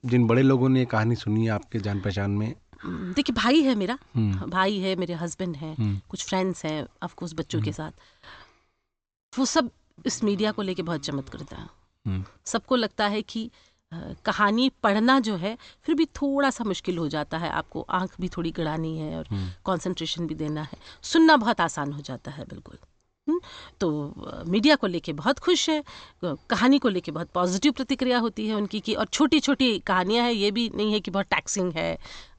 जिन बड़े लोगों ने ये कहानी सुनी है आपके जान पहचान में देखिए भाई है मेरा भाई है मेरे हस्बैंड है कुछ फ्रेंड्स हैं कोर्स बच्चों के साथ वो सब इस मीडिया को लेके बहुत चमत करता है सबको लगता है कि कहानी पढ़ना जो है फिर भी थोड़ा सा मुश्किल हो जाता है आपको आंख भी थोड़ी गड़ानी है और कंसंट्रेशन भी देना है सुनना बहुत आसान हो जाता है बिल्कुल तो मीडिया को लेके बहुत खुश है कहानी को लेके बहुत पॉजिटिव प्रतिक्रिया होती है उनकी की और छोटी छोटी कहानियां ये भी नहीं है कि बहुत टैक्सिंग है